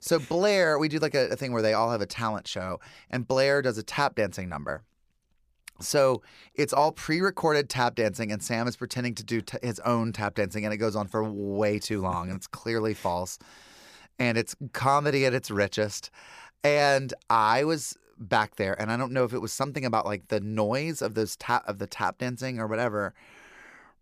so Blair, we do like a, a thing where they all have a talent show, and Blair does a tap dancing number. So it's all pre-recorded tap dancing and Sam is pretending to do t- his own tap dancing and it goes on for way too long and it's clearly false and it's comedy at its richest and I was back there and I don't know if it was something about like the noise of those tap of the tap dancing or whatever